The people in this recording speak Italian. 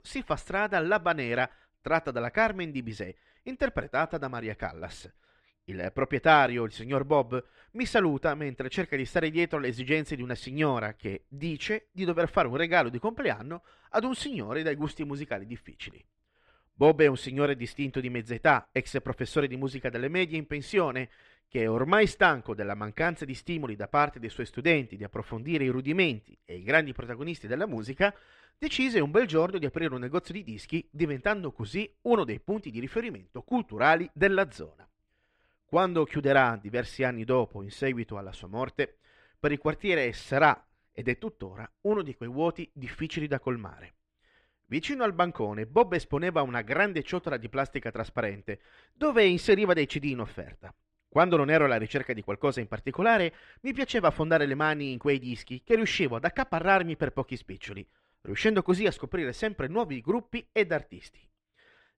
si fa strada la banera, tratta dalla Carmen di Bizet, interpretata da Maria Callas. Il proprietario, il signor Bob, mi saluta mentre cerca di stare dietro alle esigenze di una signora che dice di dover fare un regalo di compleanno ad un signore dai gusti musicali difficili. Bob è un signore distinto di mezza età, ex professore di musica delle medie in pensione, che, è ormai stanco della mancanza di stimoli da parte dei suoi studenti di approfondire i rudimenti e i grandi protagonisti della musica, decise un bel giorno di aprire un negozio di dischi diventando così uno dei punti di riferimento culturali della zona. Quando chiuderà diversi anni dopo in seguito alla sua morte, per il quartiere sarà ed è tutt'ora uno di quei vuoti difficili da colmare. Vicino al bancone, Bob esponeva una grande ciotola di plastica trasparente, dove inseriva dei CD in offerta. Quando non ero alla ricerca di qualcosa in particolare, mi piaceva affondare le mani in quei dischi che riuscivo ad accaparrarmi per pochi spiccioli, riuscendo così a scoprire sempre nuovi gruppi ed artisti.